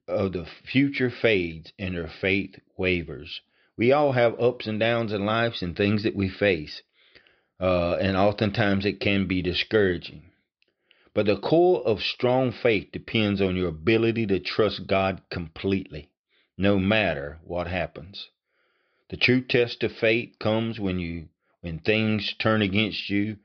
of the future fades and their faith wavers we all have ups and downs in lives and things that we face uh, and oftentimes it can be discouraging. but the core of strong faith depends on your ability to trust god completely no matter what happens the true test of faith comes when you when things turn against you